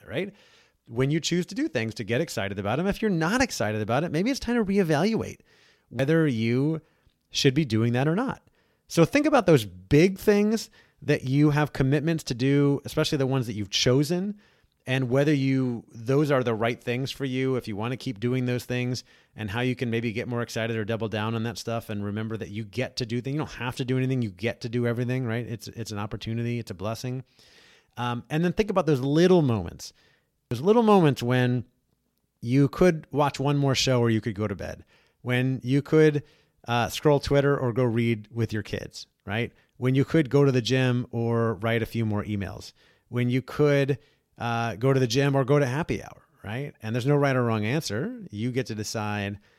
right? When you choose to do things to get excited about them, if you're not excited about it, maybe it's time to reevaluate whether you should be doing that or not. So think about those big things that you have commitments to do, especially the ones that you've chosen. And whether you those are the right things for you, if you want to keep doing those things, and how you can maybe get more excited or double down on that stuff, and remember that you get to do things; you don't have to do anything. You get to do everything, right? It's it's an opportunity, it's a blessing. Um, and then think about those little moments. Those little moments when you could watch one more show, or you could go to bed, when you could uh, scroll Twitter or go read with your kids, right? When you could go to the gym or write a few more emails, when you could. Uh, go to the gym or go to happy hour, right? And there's no right or wrong answer. You get to decide